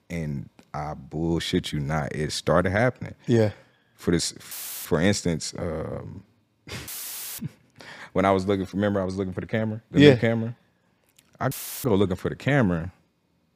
and I bullshit you not. It started happening. Yeah. For this, for instance, um, when I was looking for, remember, I was looking for the camera, the new yeah. camera. I go looking for the camera,